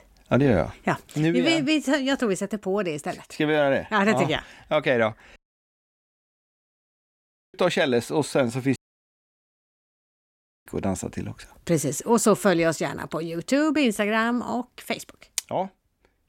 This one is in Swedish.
Ja, det gör jag. Ja. Nu är... vi, vi, jag tror vi sätter på det istället. Ska vi göra det? Ja, det ja. tycker jag. Okej okay, då. Eh, njut av Källes. och sen så finns musik att dansa till också. Precis, och så följ oss gärna på Youtube, Instagram och Facebook. Ja.